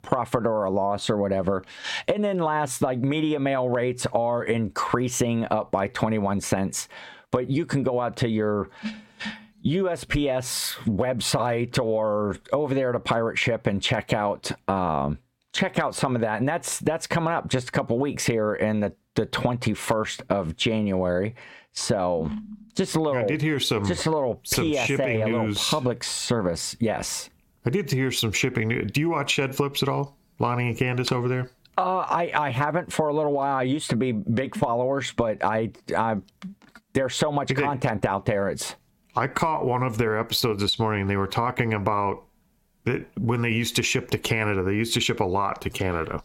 profit or a loss or whatever and then last like media mail rates are increasing up by 21 cents but you can go out to your usps website or over there to pirate ship and check out uh, check out some of that and that's that's coming up just a couple of weeks here in the the 21st of january so just a little i did hear some, just a little some PSA, shipping a news little public service yes i did hear some shipping news do you watch shed flips at all lonnie and candace over there uh, I, I haven't for a little while i used to be big followers but I, I there's so much okay. content out there It's. i caught one of their episodes this morning and they were talking about that when they used to ship to canada they used to ship a lot to canada